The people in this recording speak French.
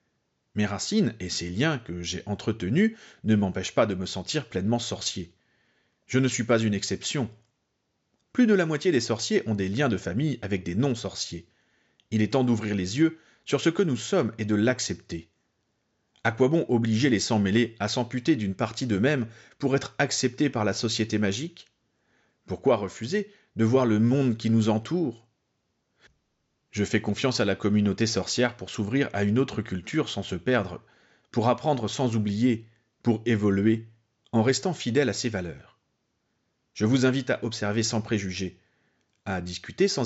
Mes racines et ces liens que j'ai entretenus ne m'empêchent pas de me sentir pleinement sorcier. Je ne suis pas une exception. Plus de la moitié des sorciers ont des liens de famille avec des non-sorciers. Il est temps d'ouvrir les yeux sur ce que nous sommes et de l'accepter. À quoi bon obliger les sans-mêlés à s'amputer d'une partie d'eux-mêmes pour être acceptés par la société magique Pourquoi refuser de voir le monde qui nous entoure Je fais confiance à la communauté sorcière pour s'ouvrir à une autre culture sans se perdre, pour apprendre sans oublier, pour évoluer, en restant fidèle à ses valeurs. Je vous invite à observer sans préjugés, à discuter